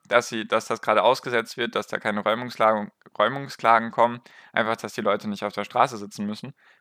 dass, sie, dass das gerade ausgesetzt wird, dass da keine Räumungsklagen, Räumungsklagen kommen, einfach dass die Leute nicht auf der Straße sitzen müssen